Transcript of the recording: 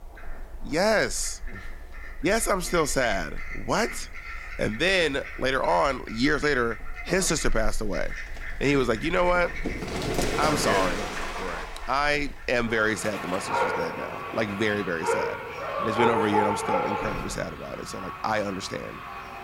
yes yes i'm still sad what and then later on years later his sister passed away and he was like you know what i'm I sorry right i am very sad that my sister's dead now like very very sad and it's been over a year and i'm still incredibly sad about it so like i understand